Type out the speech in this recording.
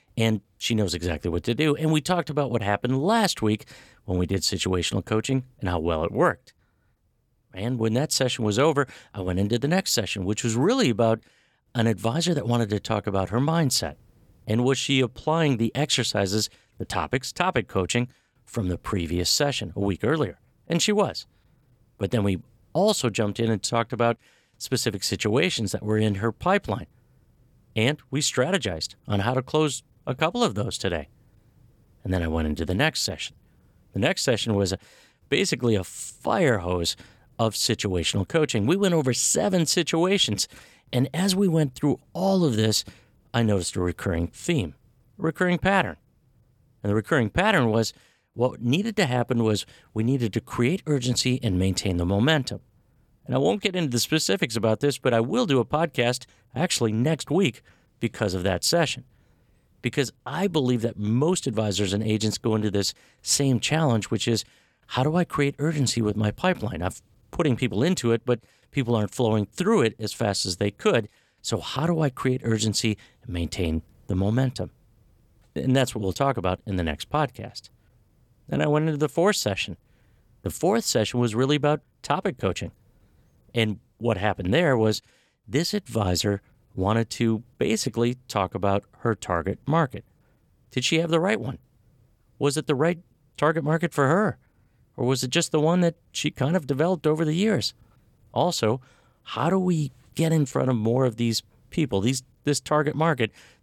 And she knows exactly what to do. And we talked about what happened last week when we did situational coaching and how well it worked. And when that session was over, I went into the next session, which was really about an advisor that wanted to talk about her mindset. And was she applying the exercises, the topics, topic coaching from the previous session a week earlier? And she was. But then we also jumped in and talked about specific situations that were in her pipeline. And we strategized on how to close a couple of those today. And then I went into the next session. The next session was a, basically a fire hose of situational coaching. We went over seven situations. And as we went through all of this, I noticed a recurring theme, a recurring pattern. And the recurring pattern was, what needed to happen was we needed to create urgency and maintain the momentum. And I won't get into the specifics about this, but I will do a podcast actually next week because of that session. Because I believe that most advisors and agents go into this same challenge, which is how do I create urgency with my pipeline? I'm putting people into it, but people aren't flowing through it as fast as they could. So, how do I create urgency and maintain the momentum? And that's what we'll talk about in the next podcast and i went into the fourth session. The fourth session was really about topic coaching. And what happened there was this advisor wanted to basically talk about her target market. Did she have the right one? Was it the right target market for her? Or was it just the one that she kind of developed over the years? Also, how do we get in front of more of these people, these this target market